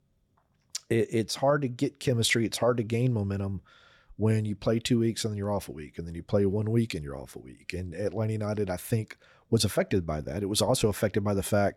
It, it's hard to get chemistry. It's hard to gain momentum when you play two weeks and then you're off a week and then you play one week and you're off a week. And Atlanta United, I think was affected by that. It was also affected by the